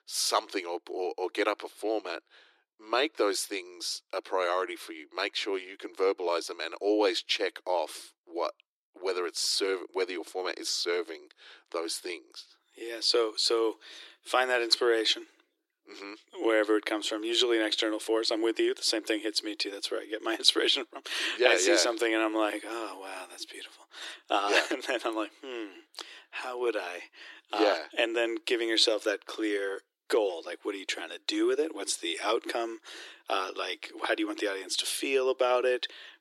something or, or or get up a format make those things a priority for you make sure you can verbalize them and always check off what whether it's serve whether your format is serving those things yeah so so find that inspiration mm-hmm. wherever it comes from usually an external force i'm with you the same thing hits me too that's where i get my inspiration from yeah i see yeah. something and i'm like oh wow that's beautiful uh, yeah. and then i'm like hmm how would i uh, yeah and then giving yourself that clear goal like what are you trying to do with it what's the outcome uh like how do you want the audience to feel about it